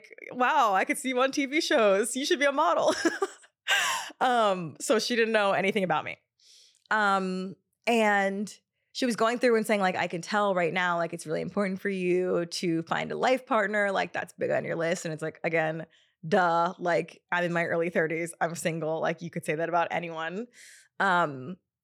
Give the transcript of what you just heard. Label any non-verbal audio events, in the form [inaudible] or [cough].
wow, I could see you on TV shows. You should be a model. [laughs] um, so she didn't know anything about me. Um and she was going through and saying, like, I can tell right now, like, it's really important for you to find a life partner. Like, that's big on your list. And it's like, again, duh. Like, I'm in my early 30s. I'm single. Like, you could say that about anyone. Um,